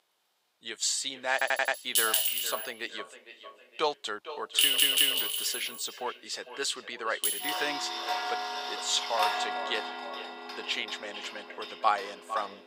you've seen that either something that you've built or, or tuned or decision support you said this would be the right way to do things but it's hard to get the change management or the buy-in from